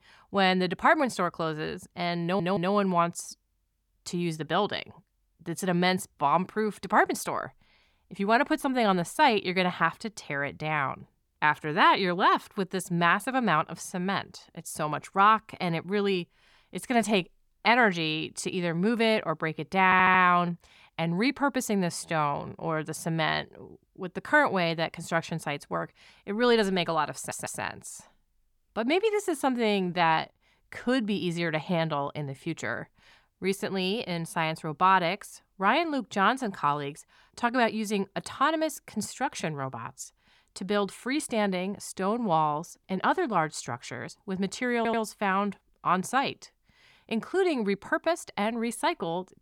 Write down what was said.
when the department store closes and no one wants to use the building. It's an immense bomb proof department store. If you want to put something on the site, you're going to have to tear it down after that you're left with this massive amount of cement it's so much rock and it really it's going to take energy to either move it or break it down and repurposing the stone or the cement with the current way that construction sites work it really doesn't make a lot of sense but maybe this is something that could be easier to handle in the future recently in science robotics ryan luke johnson colleagues talk about using autonomous construction robots to build freestanding stone walls and other large structures with materials found on site, including repurposed and recycled